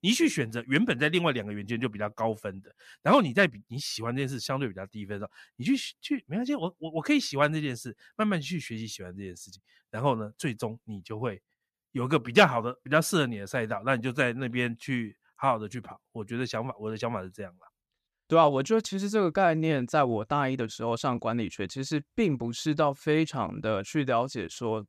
你去选择原本在另外两个圆圈就比较高分的，然后你再比你喜欢这件事相对比较低分的时候，你去去没关系，我我我可以喜欢这件事，慢慢去学习喜欢这件事情，然后呢，最终你就会有个比较好的、比较适合你的赛道，那你就在那边去好好的去跑。我觉得想法，我的想法是这样了。对啊，我觉得其实这个概念在我大一的时候上管理学，其实并不是到非常的去了解说